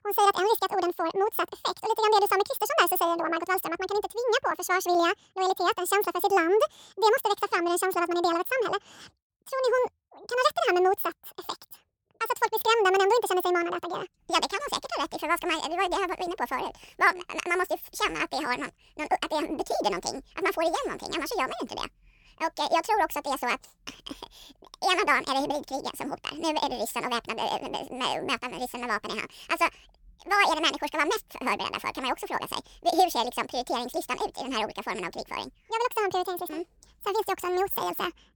Hon säger att en risk är att orden får motsatt effekt och lite grann det du sa med Kristersson där så säger då Margot Wallström att man kan inte tvinga på försvarsvilja Lojalitet, en känsla för sitt land. Det måste växa fram ur en känsla av att man är del av ett samhälle. Tror ni hon kan ha rätt i det här med motsatt effekt? Alltså att folk blir skrämda men ändå inte känner sig manade att agera? Ja, det kan hon säkert ha rätt i. För vad ska man, det var ju det jag var inne på förut. Vad, man måste ju känna att det, har någon, någon, att det betyder någonting. Att man får igen någonting, annars så gör man ju inte det. Och jag tror också att det är så att ena dagen är det hybridkriget som hotar. Nu är det ryssen och väpnade, möta ryssen med vapen i hand. Alltså, vad är det människor ska vara mest förberedda för? Kan man ju också fråga sig. Hur ser liksom prioriteringslistan ut i den här olika formen av krigföring? Jag vill också ha en prioriteringslista. Mm. Sen finns det ju också en motsägelse